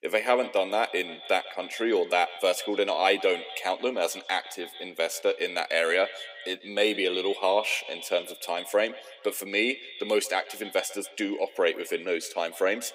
if they haven't done that in that country or that vertical then i don't count them as an active investor in that area it may be a little harsh in terms of time frame, but for me, the most active investors do operate within those time frames.